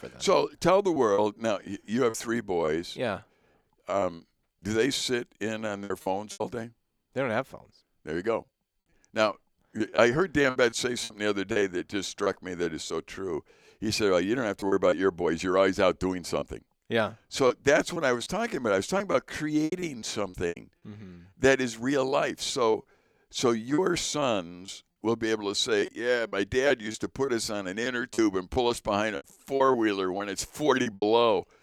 them so tell the world now y- you have three boys yeah um do they sit in on their phones all day they don't have phones there you go now i heard dan betts say something the other day that just struck me that is so true he said well you don't have to worry about your boys you're always out doing something yeah so that's what i was talking about i was talking about creating something mm-hmm. that is real life so so your sons We'll be able to say, yeah, my dad used to put us on an inner tube and pull us behind a four wheeler when it's 40 below.